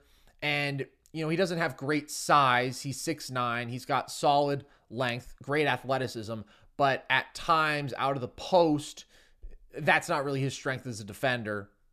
And, you know, he doesn't have great size. He's 6'9. He's got solid length, great athleticism. But at times out of the post, that's not really his strength as a defender.